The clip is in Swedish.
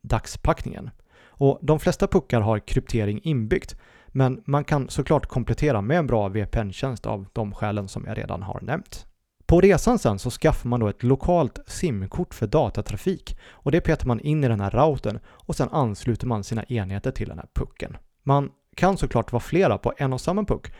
dagspackningen. Och de flesta puckar har kryptering inbyggt. Men man kan såklart komplettera med en bra VPN-tjänst av de skälen som jag redan har nämnt. På resan sen så skaffar man då ett lokalt simkort för datatrafik och det petar man in i den här routern och sen ansluter man sina enheter till den här pucken. Man kan såklart vara flera på en och samma puck